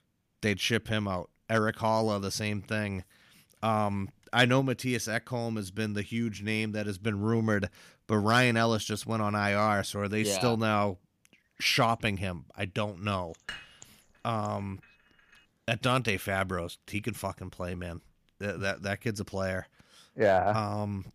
They'd ship him out. Eric Halla, the same thing. Um, I know Matthias Ekholm has been the huge name that has been rumored, but Ryan Ellis just went on IR, so are they yeah. still now shopping him? I don't know. Um at Dante Fabros, he can fucking play, man. That that, that kid's a player yeah um